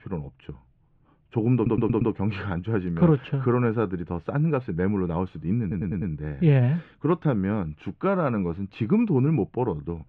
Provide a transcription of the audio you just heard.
없죠. 조금 더 경기가 안 좋아지면 그렇죠. 그런 회사들이 더싼 값에 매물로 나올 수도 있는데 예. 그렇다면 주가라는 것은 지금 돈을 못 벌어도